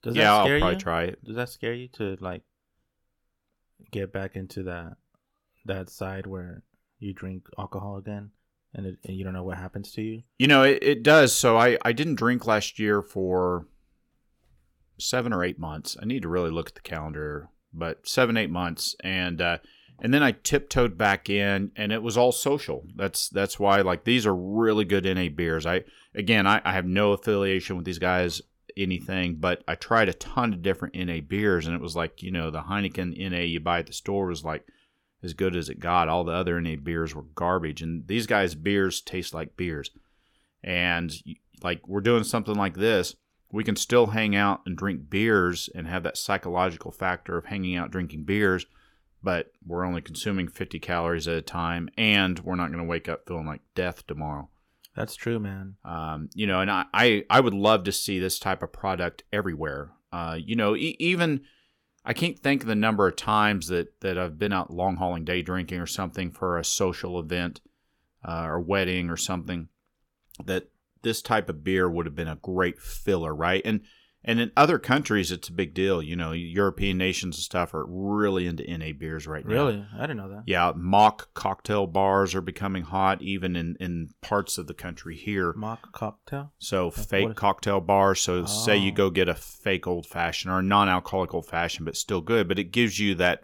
does Yeah, that scare I'll probably you? try it does that scare you to like get back into that that side where you drink alcohol again and, it, and you don't know what happens to you you know it, it does so i i didn't drink last year for Seven or eight months. I need to really look at the calendar, but seven eight months, and uh, and then I tiptoed back in, and it was all social. That's that's why. Like these are really good NA beers. I again, I, I have no affiliation with these guys, anything. But I tried a ton of different NA beers, and it was like you know the Heineken NA you buy at the store was like as good as it got. All the other NA beers were garbage, and these guys' beers taste like beers. And like we're doing something like this. We can still hang out and drink beers and have that psychological factor of hanging out drinking beers, but we're only consuming 50 calories at a time and we're not going to wake up feeling like death tomorrow. That's true, man. Um, you know, and I, I would love to see this type of product everywhere. Uh, you know, e- even I can't think of the number of times that, that I've been out long hauling, day drinking or something for a social event uh, or wedding or something that. This type of beer would have been a great filler, right? And and in other countries, it's a big deal. You know, European nations and stuff are really into NA beers right now. Really, I didn't know that. Yeah, mock cocktail bars are becoming hot, even in in parts of the country here. Mock cocktail. So That's fake cocktail bars. So oh. say you go get a fake old fashioned or non-alcoholic old fashioned, but still good. But it gives you that